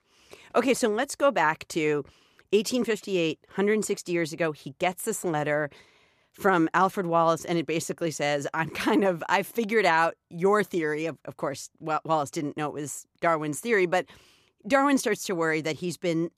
Okay, so let's go back to eighteen fifty eight, one hundred and sixty years ago. He gets this letter from Alfred Wallace, and it basically says, "I'm kind of i figured out your theory." Of, of course, Wallace didn't know it was Darwin's theory, but Darwin starts to worry that he's been